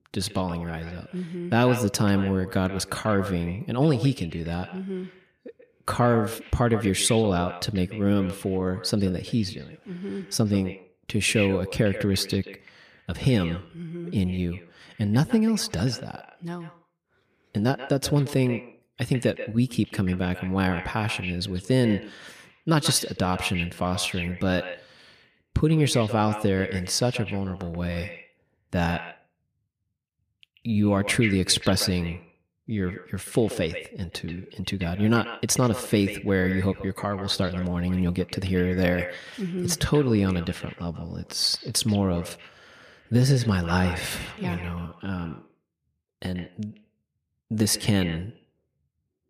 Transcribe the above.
just bawling your eyes out. Mm-hmm. That was the time where God was carving and only he can do that mm-hmm. carve part of your soul out to make room for something that he's doing. Mm-hmm. Something to show a characteristic of him mm-hmm. in you. And nothing else does that. No. And that that's one thing I think that we keep coming back, and why our passion is within not just adoption and fostering, but putting yourself out there in such a vulnerable way that you are truly expressing your your full faith into into God. You're not; it's not a faith where you hope your car will start in the morning and you'll get to the here or there. Mm-hmm. It's totally on a different level. It's it's more of this is my life, yeah. you know, um, and this can.